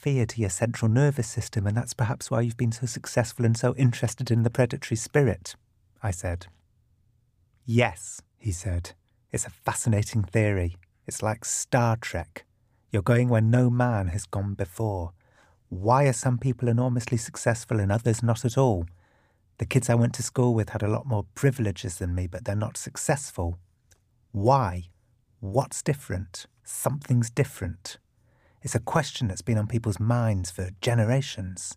to your central nervous system, and that's perhaps why you've been so successful and so interested in the predatory spirit? I said. Yes, he said. It's a fascinating theory. It's like Star Trek. You're going where no man has gone before. Why are some people enormously successful and others not at all? The kids I went to school with had a lot more privileges than me, but they're not successful. Why? What's different? Something's different. It's a question that's been on people's minds for generations.